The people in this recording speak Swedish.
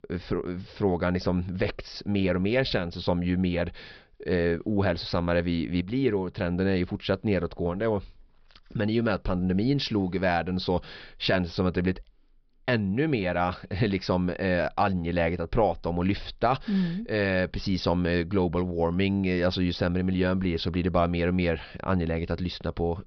liksom växt mer och mer känns och som ju mer Eh, ohälsosammare vi, vi blir och trenden är ju fortsatt nedåtgående. Och, men i och med att pandemin slog världen så känns det som att det blivit ännu mera liksom, eh, angeläget att prata om och lyfta. Mm. Eh, precis som global warming, alltså ju sämre miljön blir så blir det bara mer och mer angeläget att lyssna på,